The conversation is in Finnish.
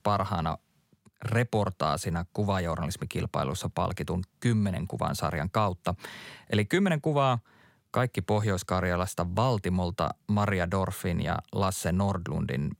parhaana reportaasina kuvajournalismikilpailussa palkitun kymmenen kuvan sarjan kautta. Eli kymmenen kuvaa kaikki Pohjois-Karjalasta Valtimolta Maria Dorfin ja Lasse Nordlundin